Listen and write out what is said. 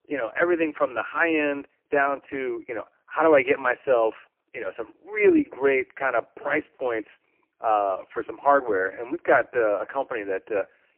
you know, everything from the high end down to, you know, how do I get myself you know, some really great kind of price points, uh, for some hardware. And we've got uh, a company that, uh,